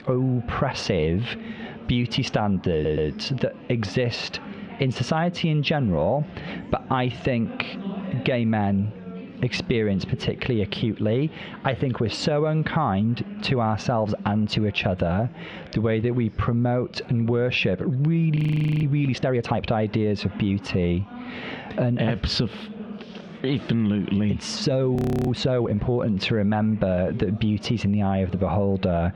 oppressive beauty standards that exist in society in general. But I think gay men experience particularly acutely. I think we're so unkind to ourselves and to each other. The way that we promote and worship really, really stereotyped ideas of beauty. And of- th- th- it's so so important to remember that beauty's in the eye of the beholder